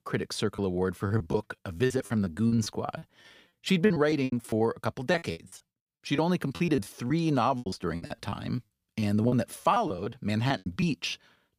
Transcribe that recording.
Critics Circle Award for her book, A Visit from the Goon Squad, she'd been writing for a couple decades. She'd only completed three novels during that time, and the one that followed, Manhattan Beach,